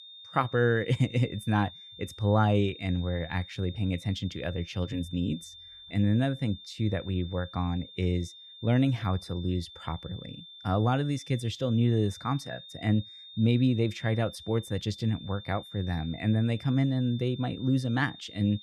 proper, it's not, it's polite, and we're actually paying attention to other children's needs. And another thing, too, that we work on is learning how to lose properly. A lot of these kids are still new to this concept, and maybe they've tried out sports that just didn't work out for them. And then they come in and they might lose a match, and